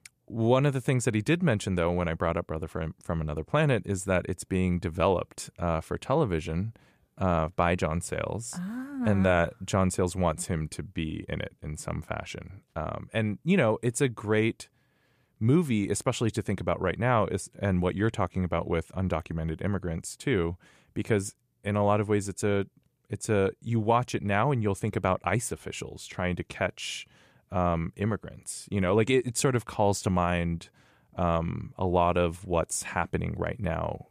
one of the things that he did mention though, when I brought up Brother from, from Another Planet, is that it's being developed uh, for television uh, by John Sayles ah. and that John Sayles wants him to be in it in some fashion. Um, and, you know, it's a great. Movie, especially to think about right now, is and what you're talking about with undocumented immigrants too, because in a lot of ways it's a it's a you watch it now and you'll think about ICE officials trying to catch um, immigrants. You know, like it, it sort of calls to mind um, a lot of what's happening right now